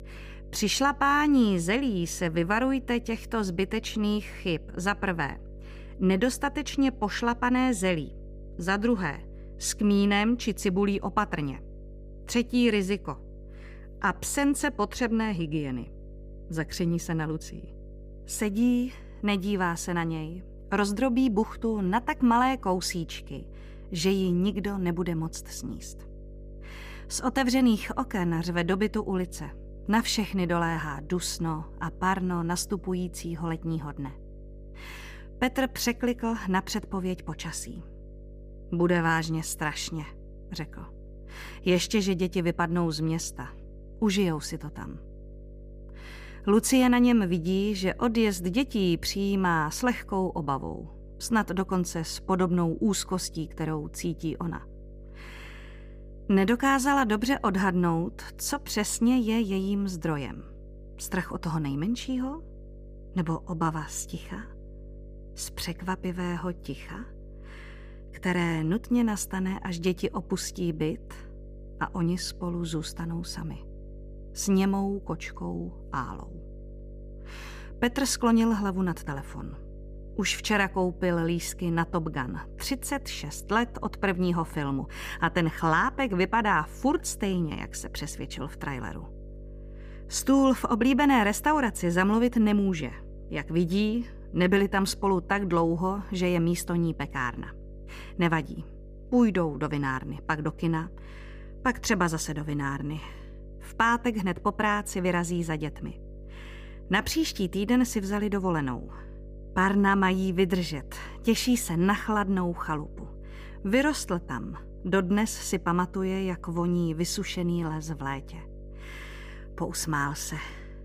Při šlapání zelí se vyvarujte těchto zbytečných chyb. Za prvé, nedostatečně pošlapané zelí. Za druhé, s kmínem či cibulí opatrně. Třetí riziko. Absence potřebné hygieny. Zakření se na Lucí. Sedí, nedívá se na něj. Rozdrobí buchtu na tak malé kousíčky, že ji nikdo nebude moct sníst. Z otevřených oken řve dobytu ulice. Na všechny doléhá dusno a parno nastupujícího letního dne. Petr překlikl na předpověď počasí. Bude vážně strašně, řekl. Ještě, že děti vypadnou z města, užijou si to tam. Lucie na něm vidí, že odjezd dětí přijímá s lehkou obavou, snad dokonce s podobnou úzkostí, kterou cítí ona. Nedokázala dobře odhadnout, co přesně je jejím zdrojem. Strach o toho nejmenšího? Nebo obava z ticha? Z překvapivého ticha? které nutně nastane, až děti opustí byt a oni spolu zůstanou sami. S němou kočkou álou. Petr sklonil hlavu nad telefon. Už včera koupil lísky na Top Gun. 36 let od prvního filmu. A ten chlápek vypadá furt stejně, jak se přesvědčil v traileru. Stůl v oblíbené restauraci zamluvit nemůže. Jak vidí, nebyli tam spolu tak dlouho, že je místo ní pekárna. Nevadí. Půjdou do vinárny, pak do kina, pak třeba zase do vinárny. V pátek hned po práci vyrazí za dětmi. Na příští týden si vzali dovolenou. Parna mají vydržet. Těší se na chladnou chalupu. Vyrostl tam. Dodnes si pamatuje, jak voní vysušený les v létě. Pousmál se.